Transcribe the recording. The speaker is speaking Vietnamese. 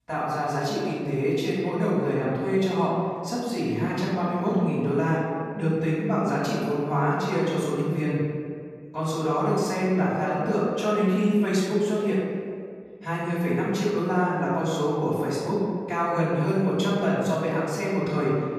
tạo ra giá trị kinh tế trên mỗi đầu người làm thuê cho họ xấp xỉ 231.000 đô la, được tính bằng giá trị vốn hóa chia cho số nhân viên. Con số đó được xem là khá ấn tượng cho đến khi Facebook xuất hiện. 20,5 triệu đô la là con số của Facebook, cao gần hơn 100 lần so với hãng xe một thời